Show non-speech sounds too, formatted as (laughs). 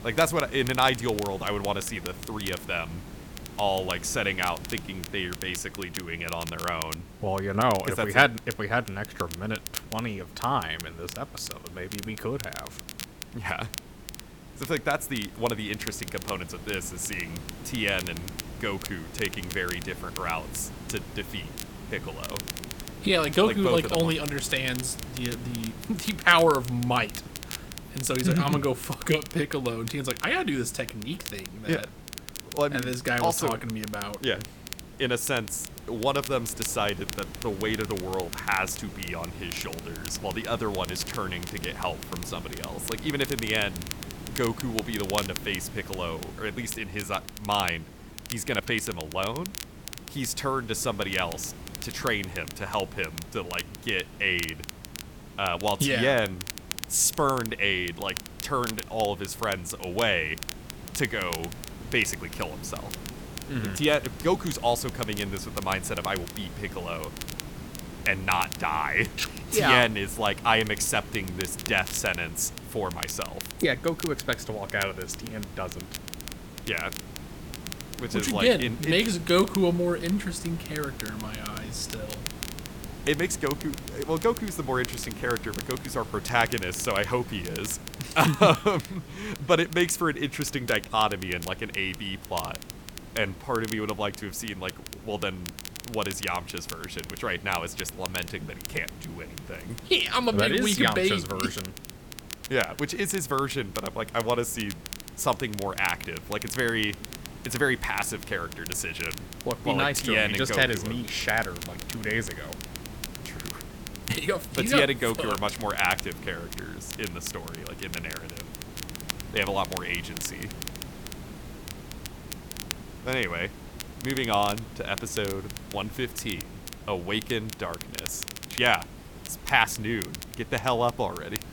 like that's what in an ideal world i would want to see the three of them all like setting out, thinking they are basically doing it on their own. Well, you know, if we a, had if we had an extra minute twenty of time in this episode, maybe we could have. Yeah, because I feel like that's the one of the interesting components of this is seeing Tien and Goku taking very different routes to defeat Piccolo. Yeah, like Goku like, like only ones. understands the the the power of might, and so he's like, (laughs) I'm gonna go fuck up Piccolo. And Tien's like, I gotta do this technique thing that. Yeah. Well, I mean, and this guy also, was talking to me about. Yeah. In a sense, one of them's decided that the weight of the world has to be on his shoulders while the other one is turning to get help from somebody else. Like, even if in the end, Goku will be the one to face Piccolo, or at least in his uh, mind, he's going to face him alone, he's turned to somebody else to train him, to help him, to like get aid. Uh, while Tien yeah. spurned aid, like, turned all of his friends away to go basically kill himself. Mm-hmm. But Tien Goku's also coming in this with the mindset of I will beat Piccolo and not die. Yeah. Tien is like I am accepting this death sentence for myself. Yeah, Goku expects to walk out of this. Tien doesn't. Yeah. Which, Which is again, like it makes Goku a more interesting character in my eyes still. It makes Goku, well, Goku's the more interesting character, but Goku's our protagonist, so I hope he is. (laughs) um, but it makes for an interesting dichotomy and, like, an A-B plot. And part of me would have liked to have seen, like, well, then, what is Yamcha's version? Which, right now, is just lamenting that he can't do anything. Yeah, I'm a weak That big, is we Yamcha's bat- version. Yeah, which is his version, but I'm like, I want to see something more active. Like, it's very, it's a very passive character decision. Look, well, be like, nice Tien to him, he just Goku had his him. knee shattered, like, two days ago. True. You got, you but Tiet and Goku fucked. are much more active characters in the story, like in the narrative. They have a lot more agency. But anyway, moving on to episode 115 Awaken Darkness. Yeah, it's past noon. Get the hell up already.